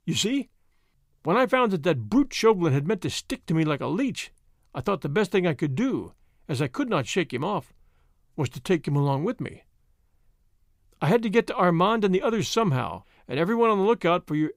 You see, when I found that that brute Chauvelin had meant to stick to me like a leech, I thought the best thing I could do, as I could not shake him off, was to take him along with me. I had to get to Armand and the others somehow, and everyone on the lookout for you,